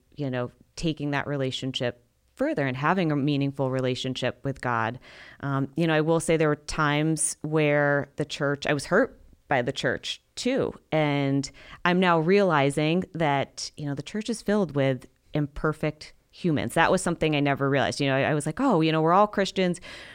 you know, taking that relationship further and having a meaningful relationship with god um, you know i will say there were times where the church i was hurt by the church too and i'm now realizing that you know the church is filled with imperfect humans that was something i never realized you know I, I was like oh you know we're all christians